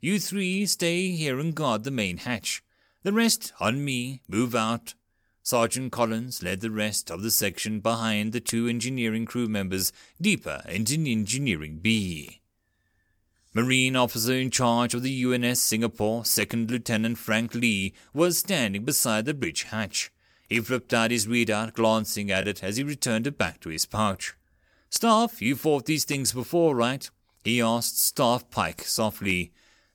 three stay here and guard the main hatch. The rest on me. Move out. Sergeant Collins led the rest of the section behind the two engineering crew members, deeper into Engineering B. Marine officer in charge of the UNS Singapore, Second Lieutenant Frank Lee, was standing beside the bridge hatch. He flipped out his radar, glancing at it as he returned it back to his pouch. Staff, you've fought these things before, right? He asked Staff Pike softly.